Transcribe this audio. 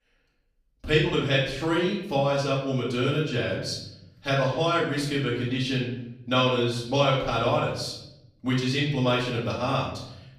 people who've had three pfizer or moderna jabs have a higher risk of a condition known as myocarditis, which is inflammation of the heart.